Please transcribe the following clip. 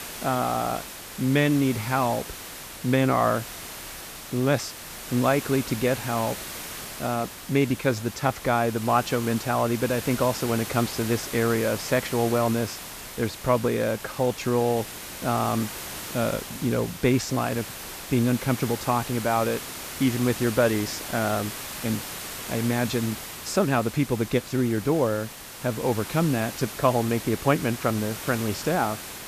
uh, men need help. Men are less likely to get help, uh, maybe because of the tough guy, the macho mentality. But I think also when it comes to this area of sexual wellness, there's probably a cultural, um, uh, you know, baseline of being uncomfortable talking about it, even with your buddies. Um, and I imagine somehow the people that get through your door have overcome that to call and make the appointment from the friendly staff